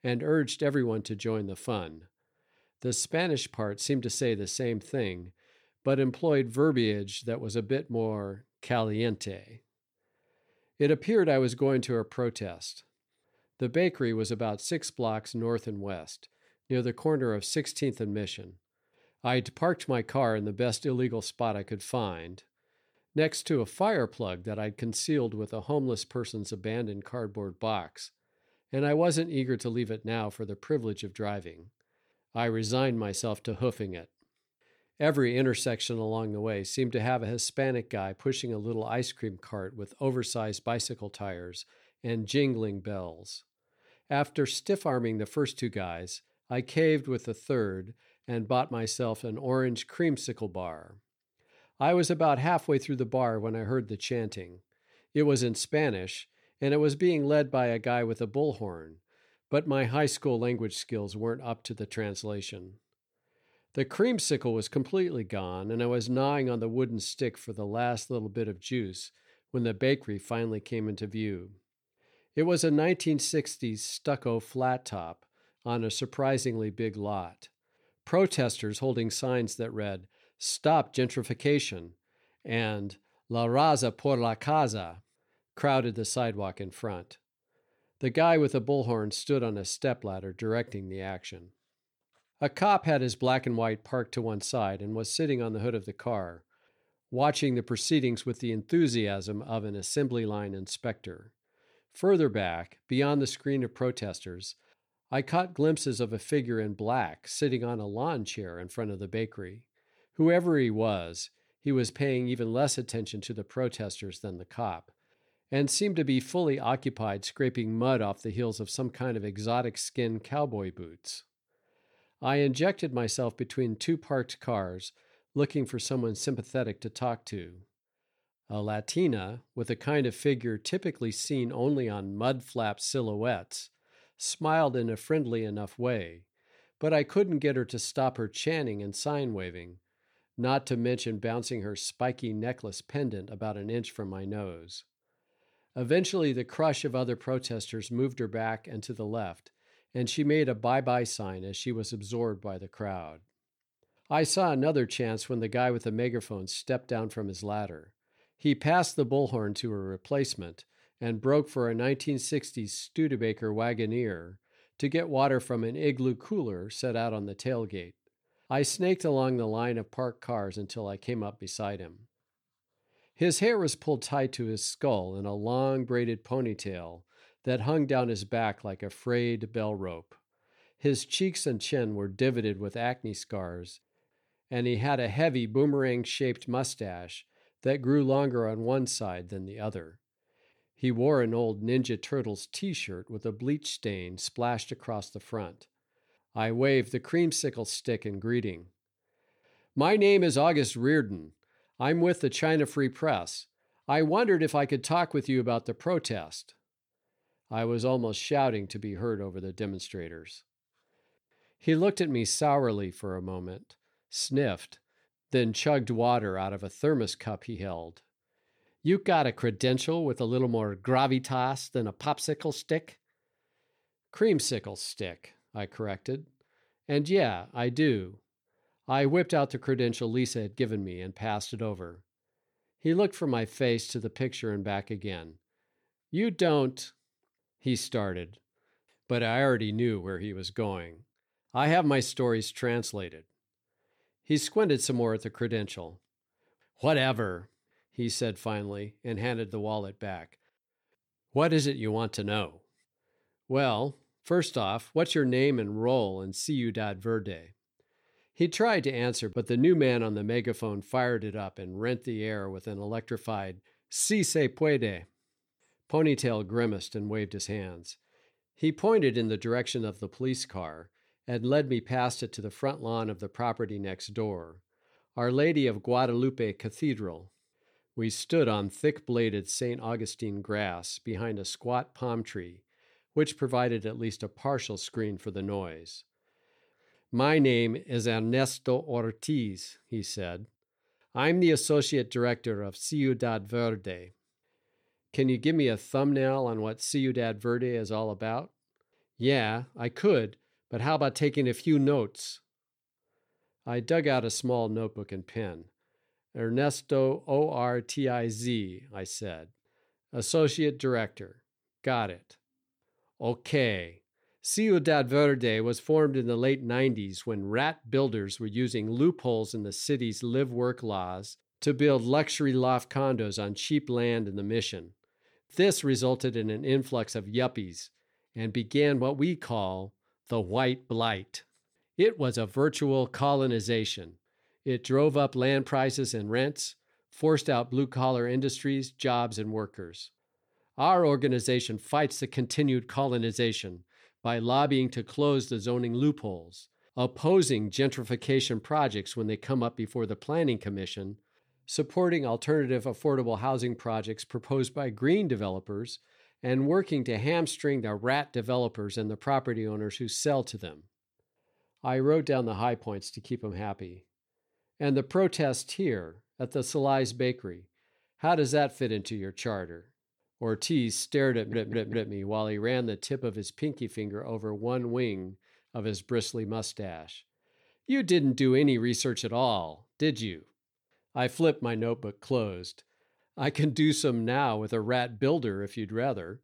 and urged everyone to join the fun the spanish part seemed to say the same thing but employed verbiage that was a bit more caliente. it appeared i was going to a protest the bakery was about six blocks north and west near the corner of sixteenth and mission i'd parked my car in the best illegal spot i could find next to a fireplug that i'd concealed with a homeless person's abandoned cardboard box and i wasn't eager to leave it now for the privilege of driving. I resigned myself to hoofing it. Every intersection along the way seemed to have a Hispanic guy pushing a little ice cream cart with oversized bicycle tires and jingling bells. After stiff arming the first two guys, I caved with the third and bought myself an orange creamsicle bar. I was about halfway through the bar when I heard the chanting. It was in Spanish, and it was being led by a guy with a bullhorn. But my high school language skills weren't up to the translation. The creamsicle was completely gone, and I was gnawing on the wooden stick for the last little bit of juice when the bakery finally came into view. It was a 1960s stucco flat top on a surprisingly big lot. Protesters holding signs that read, Stop gentrification and La Raza por la Casa crowded the sidewalk in front. The guy with a bullhorn stood on a stepladder directing the action. A cop had his black and white parked to one side and was sitting on the hood of the car, watching the proceedings with the enthusiasm of an assembly line inspector. Further back, beyond the screen of protesters, I caught glimpses of a figure in black sitting on a lawn chair in front of the bakery. Whoever he was, he was paying even less attention to the protesters than the cop. And seemed to be fully occupied scraping mud off the heels of some kind of exotic skin cowboy boots. I injected myself between two parked cars, looking for someone sympathetic to talk to. A Latina, with a kind of figure typically seen only on mud flap silhouettes, smiled in a friendly enough way, but I couldn't get her to stop her chanting and sign waving, not to mention bouncing her spiky necklace pendant about an inch from my nose. Eventually, the crush of other protesters moved her back and to the left, and she made a bye bye sign as she was absorbed by the crowd. I saw another chance when the guy with the megaphone stepped down from his ladder. He passed the bullhorn to a replacement and broke for a 1960s Studebaker Wagoneer to get water from an igloo cooler set out on the tailgate. I snaked along the line of parked cars until I came up beside him. His hair was pulled tight to his skull in a long braided ponytail that hung down his back like a frayed bell rope. His cheeks and chin were divoted with acne scars, and he had a heavy boomerang shaped mustache that grew longer on one side than the other. He wore an old Ninja Turtles T shirt with a bleach stain splashed across the front. I waved the creamsicle stick in greeting. My name is August Reardon. I'm with the China Free Press. I wondered if I could talk with you about the protest. I was almost shouting to be heard over the demonstrators. He looked at me sourly for a moment, sniffed, then chugged water out of a thermos cup he held. You got a credential with a little more gravitas than a popsicle stick? Cream sickle stick, I corrected. And yeah, I do i whipped out the credential lisa had given me and passed it over. he looked from my face to the picture and back again. "you don't?" he started. but i already knew where he was going. i have my stories translated. he squinted some more at the credential. "whatever," he said finally, and handed the wallet back. "what is it you want to know?" "well, first off, what's your name and role in c.u. verde?" He tried to answer, but the new man on the megaphone fired it up and rent the air with an electrified, Si se puede. Ponytail grimaced and waved his hands. He pointed in the direction of the police car and led me past it to the front lawn of the property next door Our Lady of Guadalupe Cathedral. We stood on thick bladed St. Augustine grass behind a squat palm tree, which provided at least a partial screen for the noise. My name is Ernesto Ortiz, he said. I'm the associate director of Ciudad Verde. Can you give me a thumbnail on what Ciudad Verde is all about? Yeah, I could, but how about taking a few notes? I dug out a small notebook and pen. Ernesto O R T I Z, I said. Associate director. Got it. Okay. Ciudad Verde was formed in the late 90s when rat builders were using loopholes in the city's live work laws to build luxury loft condos on cheap land in the Mission. This resulted in an influx of yuppies and began what we call the White Blight. It was a virtual colonization. It drove up land prices and rents, forced out blue collar industries, jobs, and workers. Our organization fights the continued colonization by lobbying to close the zoning loopholes, opposing gentrification projects when they come up before the Planning Commission, supporting alternative affordable housing projects proposed by green developers, and working to hamstring the rat developers and the property owners who sell to them. I wrote down the high points to keep them happy. And the protest here at the Salai's Bakery. How does that fit into your charter? Ortiz stared at me while he ran the tip of his pinky finger over one wing of his bristly mustache. You didn't do any research at all, did you? I flipped my notebook closed. I can do some now with a rat builder if you'd rather.